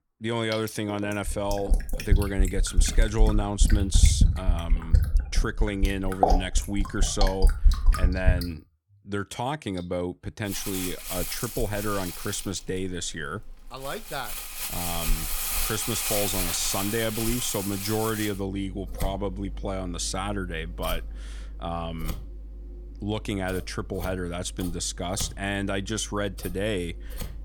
the only other thing on NFL, I think we're going to get some schedule announcements um, trickling in over the next week or so. And then they're talking about potentially a triple header on Christmas Day this year. I like that. Um, Christmas falls on a Sunday, I believe. So, majority of the league will probably play on the Saturday. But um, looking at a triple header, that's been discussed. And I just read today,